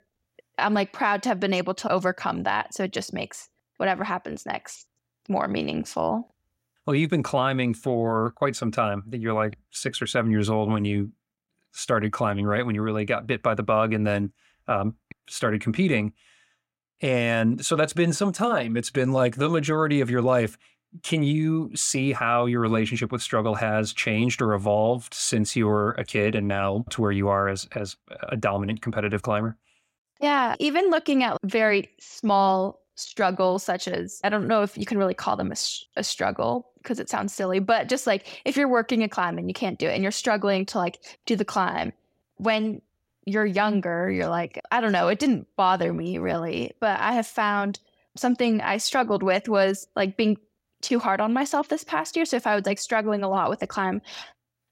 I'm like proud to have been able to overcome that. So it just makes whatever happens next more meaningful. Well, you've been climbing for quite some time. I think you're like six or seven years old when you. Started climbing right when you really got bit by the bug and then um, started competing and so that's been some time. It's been like the majority of your life. Can you see how your relationship with struggle has changed or evolved since you were a kid and now to where you are as as a dominant competitive climber? Yeah, even looking at very small struggle such as I don't know if you can really call them a, sh- a struggle because it sounds silly but just like if you're working a climb and you can't do it and you're struggling to like do the climb when you're younger you're like I don't know it didn't bother me really but I have found something I struggled with was like being too hard on myself this past year so if I was like struggling a lot with a climb